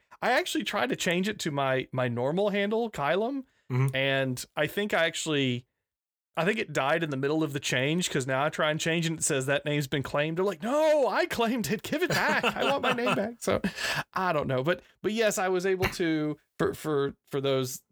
i actually tried to change it to my my normal handle kylum mm-hmm. and i think i actually I think it died in the middle of the change because now I try and change and it says that name's been claimed. They're like, no, I claimed it. Give it back. I want my name back. So I don't know. But but yes, I was able to for for, for those